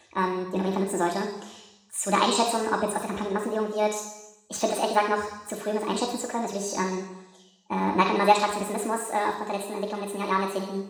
die man auf jeden Fall nutzen sollte. Zu der Einschätzung, ob jetzt aus der Kampagne eine Massenbewegung wird, ich finde das ehrlich gesagt noch zu früh, um das einschätzen zu können. Natürlich ähm, äh, neigt man immer sehr stark zum Pessimismus äh, aufgrund der letzten Entwicklungen, letzten Jahr- Jahren, Jahrzehnten